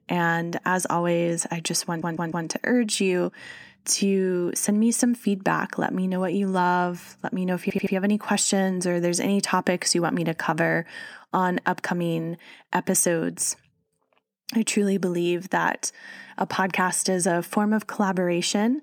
And as always, I just want to urge you to send me some feedback. Let me know what you love. Let me know if you have any questions or there's any topics you want me to cover on upcoming episodes. I truly believe that a podcast is a form of collaboration.